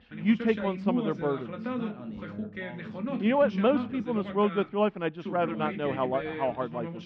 you take on some of their burdens. And you know what? Most people in this world go through life, and I'd just rather not know how, how hard life